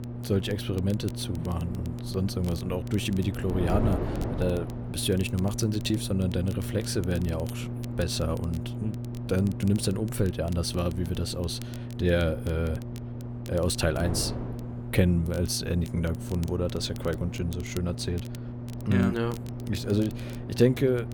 solche Experimente zu machen und sonst irgendwas? Und auch durch die Mediklorianer, da bist du ja nicht nur machtsensitiv, sondern deine Reflexe werden ja auch besser und dann du nimmst dein Umfeld ja anders wahr, wie wir das aus, der, äh, äh, aus Teil 1 kennen, als Enniken da gefunden wurde, hat das ja Quaggy und Jin so schön erzählt. Ja. Ich, also ich, ich denke,